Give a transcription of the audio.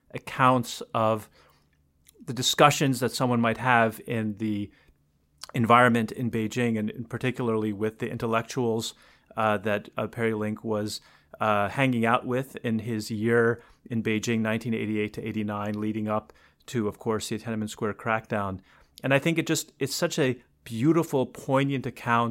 accounts of the discussions that someone might have in the environment in Beijing, and particularly with the intellectuals uh, that uh, Perry Link was uh, hanging out with in his year. In Beijing, 1988 to 89, leading up to, of course, the Tiananmen Square crackdown, and I think it just—it's such a beautiful, poignant